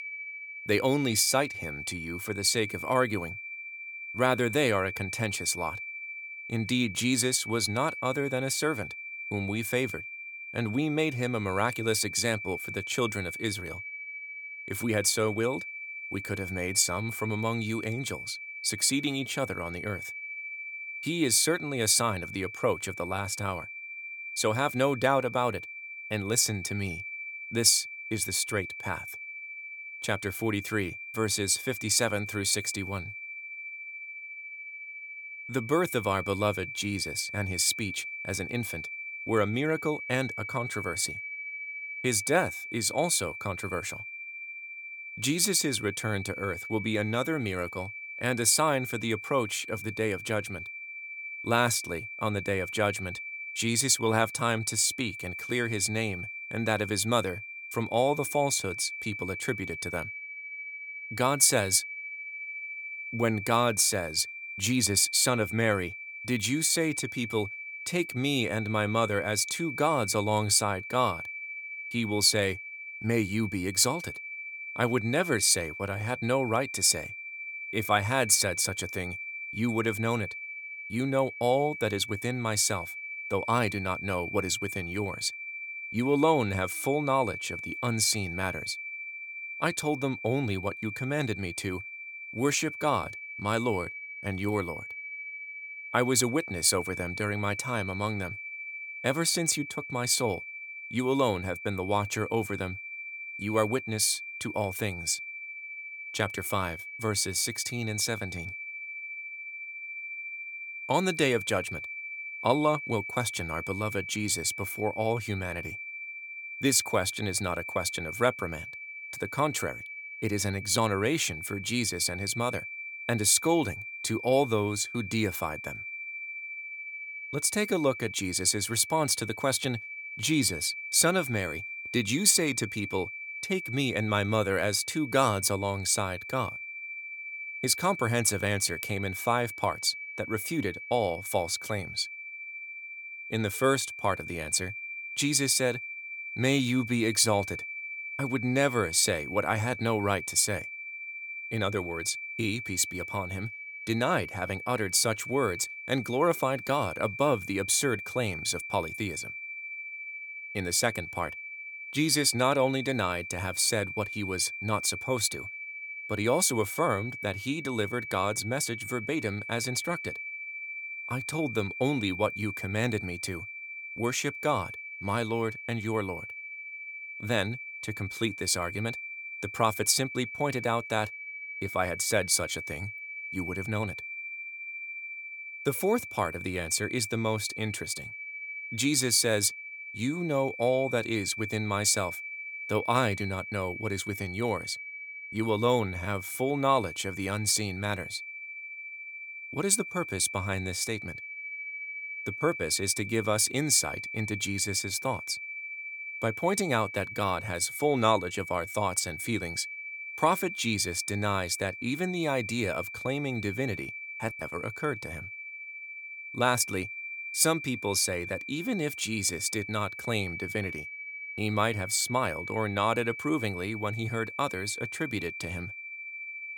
They only cite him to you for the sake of arguing. Rather, they are a contentious lot. Indeed, Jesus was not other than a servant, whom we favored, and we made him a miraculous example for the children of Israel. If we had so willed, we could have made some from among you angels, succeeding each other on the earth. He is certainly a sign of the approach of the last hour. So have no doubt about it, and listen to me. This is the straight path. Chapter 43, verses 57 through 61 the birth of our beloved jesus and his speech as an infant were a miracle and a controversy his death is also controversial jesus's return to earth will be another miracle and a sign for the approach of the day of judgment lastly on the day of judgment jesus will have time to speak and clear his name and that of his mother from all the falsehoods people attributed to them god says when god says Jesus, Son of Mary, did you say to people, Take me and my mother as two gods alongside God? He will say, May you be exalted. I would never say what I had no right to say. If I had said such a thing, you would have known it. You know all that is within myself, though I do not know what is within yours. You alone have full knowledge of the unseen matters. I told them only what you commanded me to worship God, my Lord. And your Lord. I was a witness over them during my time among them. Ever since you took my soul, you alone have been the watcher over them. You are witness to all things. Chapter 5, verses 16 and 17. On the Day of Judgment, Allah will question our beloved Jesus before all humanity. This question is not a question of reprimand, to the contrary, it is an exoneration for Jesus and his mother, and a scolding. To all those who deified them. Let's take a look at Jesus' response to the question, Jesus, Son of Mary, did you say to people, Take me and my mother as two gods alongside God? His comprehensive answer came in five parts that refuted all false claims. In the first part of the answer, Jesus said, May you be exalted. I would never say what I had no right to say. In other words, he, peace be upon him, Denied having uttered such words and glorified God above the absurd claims of polytheism. In the second part, Jesus not only denied to have said what he was not supposed to, but he also affirmed that he delivered God's message verbatim as instructed. I told them only what you commanded me to worship God, my Lord and your Lord. Then, to complete this argument, the prophet simply pointed out that, if I had said such a thing, you would have known it. The fourth part of the answer is the most interesting. Jesus says, You know all that is within myself, though I do not know what is within yours. You alone have full knowledge of the unseen matters. What is the purpose behind this statement? The purpose is to give us insight into Jesus' thoughts. By pointing out that God has full knowledge of our thoughts and feelings, Prophet Jesus denies that even the idea of claiming divinity had ever occurred to him. Lastly, some people say that even if Jesus did not claim divinity, he might have smiled or nodded approvingly when he heard others attribute it to him.